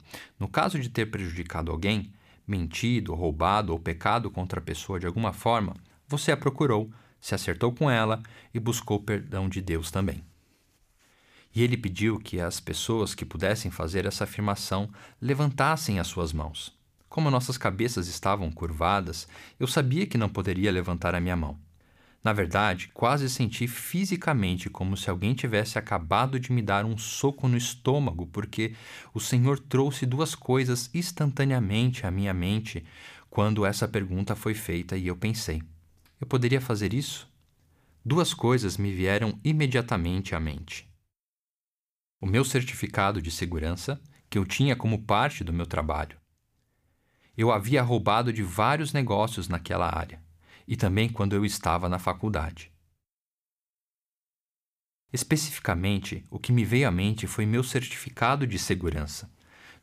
no caso de ter prejudicado alguém, mentido, roubado ou pecado contra a pessoa de alguma forma, você a procurou, se acertou com ela e buscou perdão de Deus também. E Ele pediu que as pessoas que pudessem fazer essa afirmação levantassem as suas mãos. Como nossas cabeças estavam curvadas, eu sabia que não poderia levantar a minha mão. Na verdade, quase senti fisicamente como se alguém tivesse acabado de me dar um soco no estômago porque o Senhor trouxe duas coisas instantaneamente à minha mente quando essa pergunta foi feita e eu pensei, eu poderia fazer isso? Duas coisas me vieram imediatamente à mente. O meu certificado de segurança, que eu tinha como parte do meu trabalho. Eu havia roubado de vários negócios naquela área. E também quando eu estava na faculdade. Especificamente, o que me veio à mente foi meu certificado de segurança.